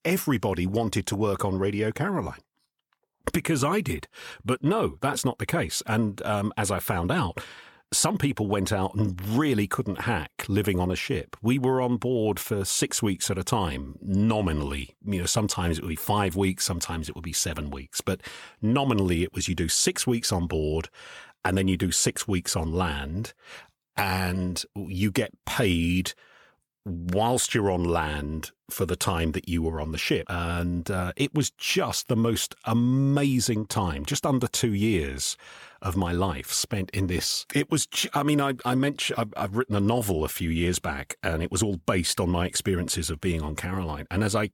everybody wanted to work on Radio Caroline because I did. But no, that's not the case. And um, as I found out, some people went out and really couldn't hack living on a ship. We were on board for 6 weeks at a time nominally. You know, sometimes it would be 5 weeks, sometimes it would be 7 weeks, but nominally it was you do 6 weeks on board and then you do 6 weeks on land and you get paid whilst you're on land for the time that you were on the ship. And uh, it was just the most amazing time just under 2 years of my life spent in this. It was I mean I I mentioned I've written a novel a few years back and it was all based on my experiences of being on Caroline. And as I